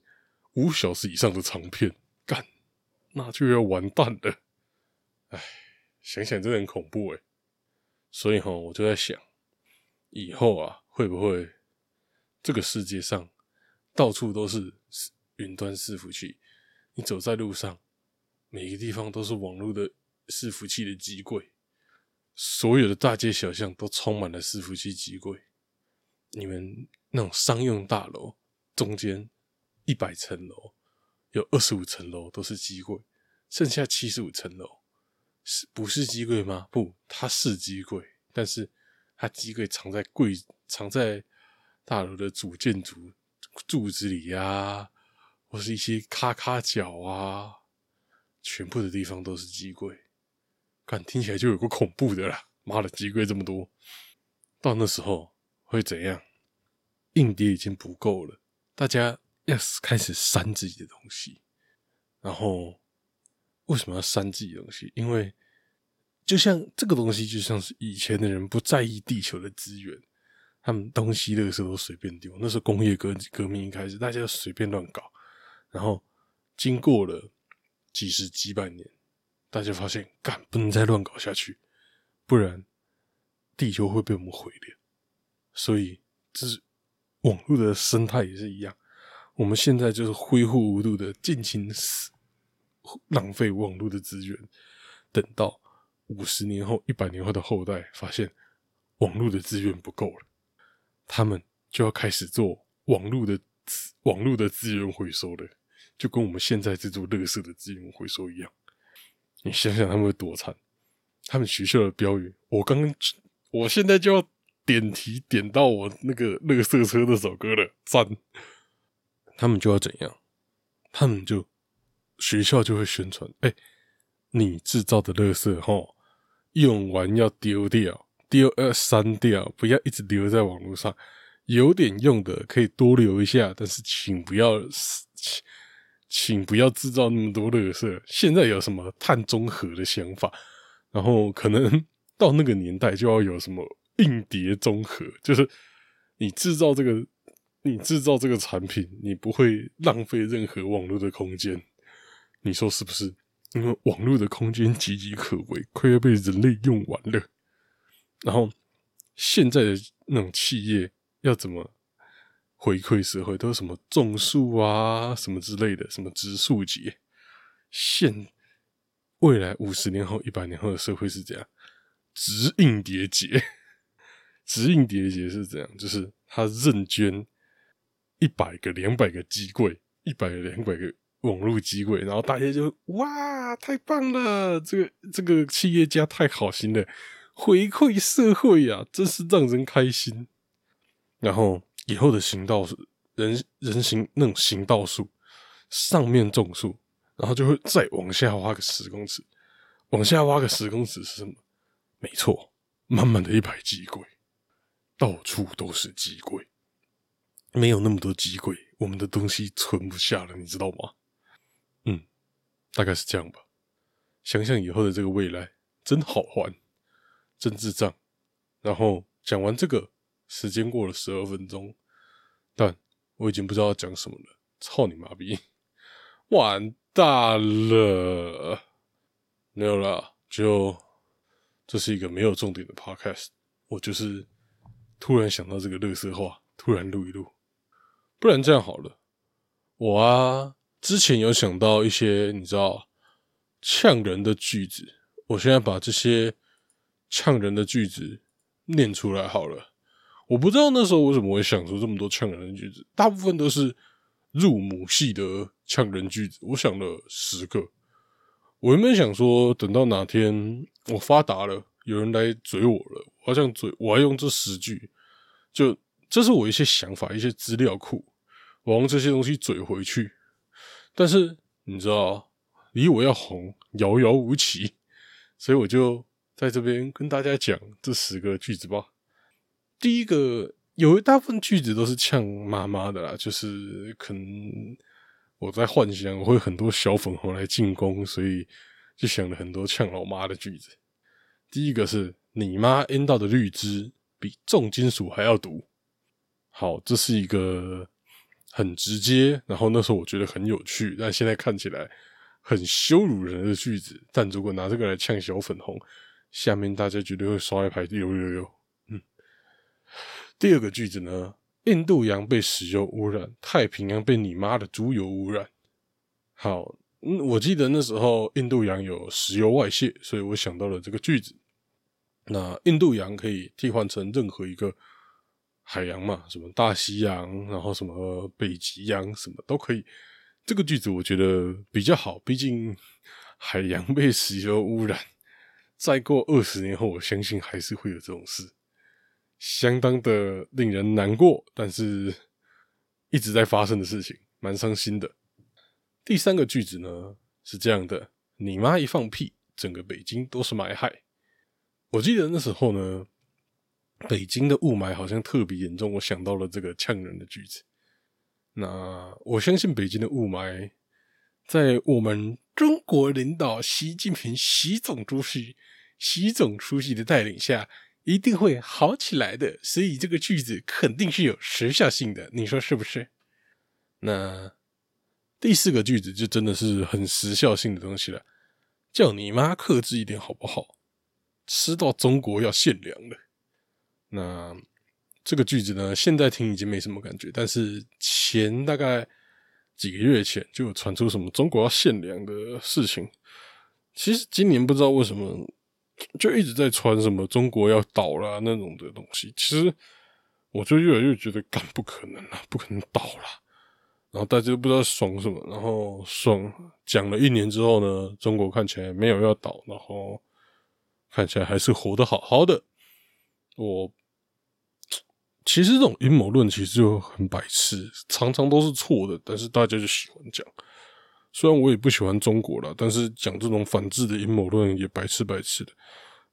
五小时以上的长片，干，那就要完蛋了。哎，想想真的很恐怖诶、欸、所以哈，我就在想，以后啊，会不会这个世界上到处都是云端伺服器？你走在路上，每个地方都是网络的伺服器的机柜，所有的大街小巷都充满了伺服器机柜。你们。那种商用大楼中间一百层楼有二十五层楼都是机柜，剩下七十五层楼是不是机柜吗？不，它是机柜，但是它机柜藏在柜藏在大楼的主建筑柱子里呀、啊，或是一些咔咔角啊，全部的地方都是机柜，感听起来就有够恐怖的了。妈的，机柜这么多，到那时候会怎样？硬碟已经不够了，大家要开始删自己的东西。然后为什么要删自己的东西？因为就像这个东西，就像是以前的人不在意地球的资源，他们东西、那个时候都随便丢。那时候工业革革命一开始，大家要随便乱搞。然后经过了几十几百年，大家发现，干不能再乱搞下去，不然地球会被我们毁掉所以，这。是。网络的生态也是一样，我们现在就是挥霍无度的尽情死浪费网络的资源，等到五十年后、一百年后的后代发现网络的资源不够了，他们就要开始做网络的网络的资源回收了，就跟我们现在这种乐色的资源回收一样。你想想他们会多惨？他们学校的标语，我刚刚，我现在就要。点题点到我那个《垃圾车》那首歌了，赞！他们就要怎样？他们就学校就会宣传：哎、欸，你制造的垃圾哈，用完要丢掉，丢呃删掉，不要一直留在网络上。有点用的可以多留一下，但是请不要，请请不要制造那么多垃圾。现在有什么碳中和的想法？然后可能到那个年代就要有什么。硬碟综合就是你制造这个，你制造这个产品，你不会浪费任何网络的空间。你说是不是？因为网络的空间岌岌可危，快要被人类用完了。然后现在的那种企业要怎么回馈社会？都是什么种树啊，什么之类的，什么植树节。现未来五十年后、一百年后的社会是这样，植硬叠节。指引叠接是这样，就是他认捐一百个、两百个机柜，一百个、两百个网络机柜，然后大家就哇，太棒了！这个这个企业家太好心了，回馈社会呀、啊，真是让人开心。然后以后的行道树，人人行那种行道树上面种树，然后就会再往下挖个十公尺，往下挖个十公尺是什么？没错，满满的一排机柜。到处都是机柜，没有那么多机柜，我们的东西存不下了，你知道吗？嗯，大概是这样吧。想想以后的这个未来，真好玩，真智障。然后讲完这个，时间过了十二分钟，但我已经不知道讲什么了。操你妈逼，完大了！没有啦，就这是一个没有重点的 podcast，我就是。突然想到这个乐色话，突然录一录，不然这样好了。我啊，之前有想到一些你知道呛人的句子，我现在把这些呛人的句子念出来好了。我不知道那时候为什么我会想出这么多呛人的句子，大部分都是入母系的呛人句子。我想了十个，我原本想说等到哪天我发达了。有人来嘴我了，我要想嘴，我要用这十句，就这是我一些想法，一些资料库，我用这些东西怼回去。但是你知道，离我要红遥遥无期，所以我就在这边跟大家讲这十个句子吧。第一个，有一大部分句子都是呛妈妈的啦，就是可能我在幻想我会很多小粉红来进攻，所以就想了很多呛老妈的句子。第一个是你妈淹到的绿汁比重金属还要毒，好，这是一个很直接，然后那时候我觉得很有趣，但现在看起来很羞辱人的句子。但如果拿这个来呛小粉红，下面大家绝对会刷一排六六六。嗯，第二个句子呢，印度洋被石油污染，太平洋被你妈的猪油污染。好，嗯，我记得那时候印度洋有石油外泄，所以我想到了这个句子。那印度洋可以替换成任何一个海洋嘛？什么大西洋，然后什么北极洋，什么都可以。这个句子我觉得比较好，毕竟海洋被石油污染，再过二十年后，我相信还是会有这种事，相当的令人难过。但是一直在发生的事情，蛮伤心的。第三个句子呢是这样的：你妈一放屁，整个北京都是埋害。我记得那时候呢，北京的雾霾好像特别严重。我想到了这个呛人的句子。那我相信北京的雾霾，在我们中国领导习近平习总主席、习总书记的带领下，一定会好起来的。所以这个句子肯定是有时效性的，你说是不是？那第四个句子就真的是很时效性的东西了，叫你妈克制一点好不好？吃到中国要限量了，那这个句子呢，现在听已经没什么感觉。但是前大概几个月前就传出什么中国要限量的事情。其实今年不知道为什么就一直在传什么中国要倒了、啊、那种的东西。其实我就越来越觉得干不可能了、啊，不可能倒了、啊。然后大家都不知道爽什么，然后爽讲了一年之后呢，中国看起来没有要倒，然后。看起来还是活得好好的。我其实这种阴谋论其实就很白痴，常常都是错的，但是大家就喜欢讲。虽然我也不喜欢中国了，但是讲这种反制的阴谋论也白痴白痴的